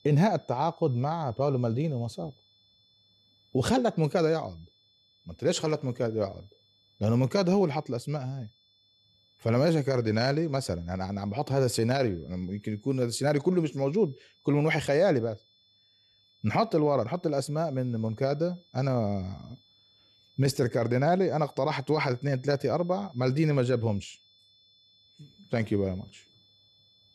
انهاء التعاقد مع باولو مالديني ومصاب وخلت مونكادا يقعد ما انت ليش خلت مونكادا يقعد؟ لانه مونكادا هو اللي حط الاسماء هاي فلما اجى كاردينالي مثلا انا عم بحط هذا السيناريو يمكن يكون هذا السيناريو كله مش موجود كله من وحي خيالي بس نحط الورا نحط الاسماء من مونكادا انا مستر كاردينالي انا اقترحت واحد اثنين ثلاثة اربعة مالديني ما جابهمش ثانك يو فيري ماتش